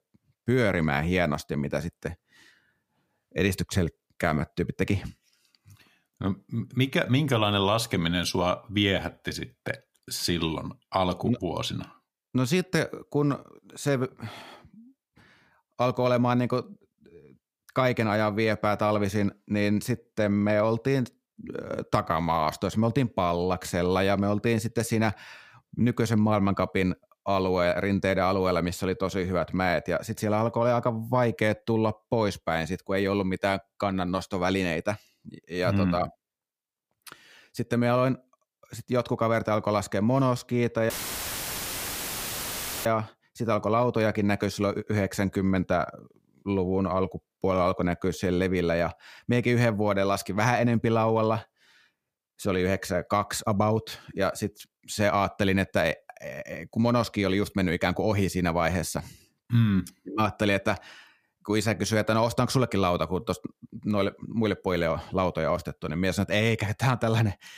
pyörimään hienosti, mitä sitten edistykselle käymät no, Mikä Minkälainen laskeminen sua viehätti sitten silloin alkuvuosina? No sitten kun se alkoi olemaan niin kaiken ajan viepää talvisin, niin sitten me oltiin takamaastoissa, me oltiin pallaksella ja me oltiin sitten siinä nykyisen maailmankapin alue, rinteiden alueella, missä oli tosi hyvät mäet ja sitten siellä alkoi olla aika vaikea tulla poispäin, sit, kun ei ollut mitään kannannostovälineitä ja hmm. tota, sitten me aloin sitten jotkut kaverit alkoi laskea monoskiita ja sitten alkoi lautojakin näkyä silloin 90-luvun alkupuolella, alkoi näkyä sen levillä ja meikin yhden vuoden laski vähän enempi laualla. Se oli 92 about ja sitten se ajattelin, että kun Monoski oli just mennyt ikään kuin ohi siinä vaiheessa, hmm. ajattelin, että kun isä kysyi, että no ostaanko sullekin lauta, kun tosta noille muille poille on lautoja ostettu, niin mies sanoi, että eikä, tämä, tämä on